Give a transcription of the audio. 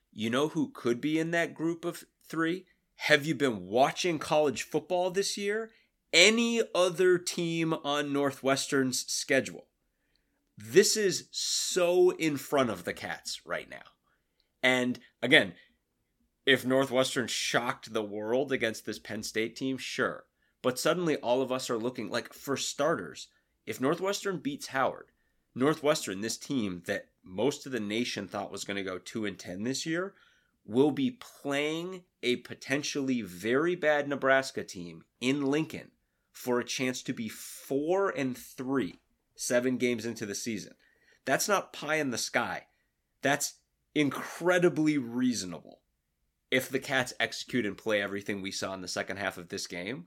You know who could be in that group of? three Have you been watching college football this year? Any other team on Northwestern's schedule? This is so in front of the cats right now. And again, if Northwestern shocked the world against this Penn State team? Sure. but suddenly all of us are looking like for starters, if Northwestern beats Howard, Northwestern this team that most of the nation thought was going to go two and ten this year, will be playing a potentially very bad nebraska team in lincoln for a chance to be four and three seven games into the season that's not pie in the sky that's incredibly reasonable if the cats execute and play everything we saw in the second half of this game